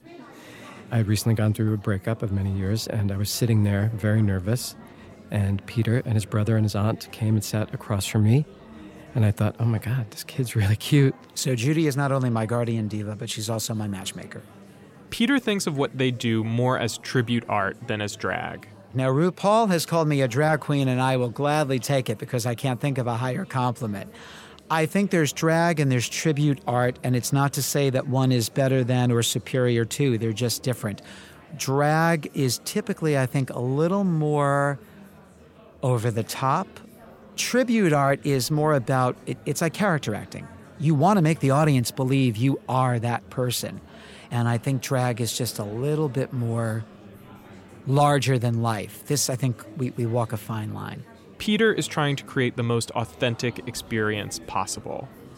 I had recently gone through a breakup of many years and I was sitting there very nervous and peter and his brother and his aunt came and sat across from me and i thought oh my god this kid's really cute so judy is not only my guardian diva but she's also my matchmaker. peter thinks of what they do more as tribute art than as drag now ru paul has called me a drag queen and i will gladly take it because i can't think of a higher compliment i think there's drag and there's tribute art and it's not to say that one is better than or superior to they're just different drag is typically i think a little more. Over the top. Tribute art is more about, it, it's like character acting. You want to make the audience believe you are that person. And I think drag is just a little bit more larger than life. This, I think, we, we walk a fine line. Peter is trying to create the most authentic experience possible.